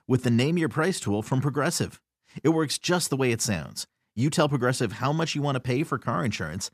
with the Name Your Price tool from Progressive. It works just the way it sounds. You tell Progressive how much you want to pay for car insurance,